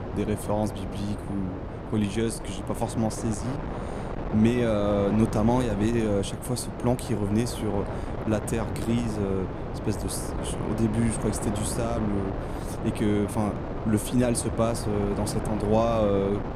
des références bibliques ou religieuses que j'ai pas forcément saisi mais euh, notamment il y avait à euh, chaque fois ce plan qui revenait sur euh, la terre grise euh, espèce de au début je crois que c'était du sable euh, et que enfin le final se passe euh, dans cet endroit euh,